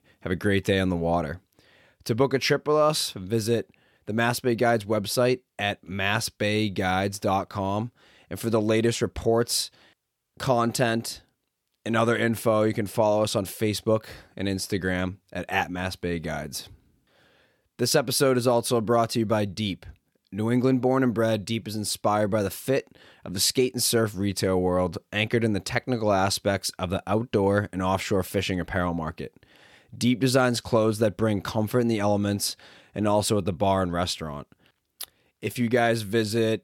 have a great day on the water. To book a trip with us, visit the Mass Bay Guides website at massbayguides.com. And for the latest reports, content, and other info, you can follow us on Facebook and Instagram at, at MassBayGuides. Guides. This episode is also brought to you by Deep. New England born and bred, Deep is inspired by the fit of the skate and surf retail world, anchored in the technical aspects of the outdoor and offshore fishing apparel market. Deep designs clothes that bring comfort in the elements and also at the bar and restaurant. If you guys visit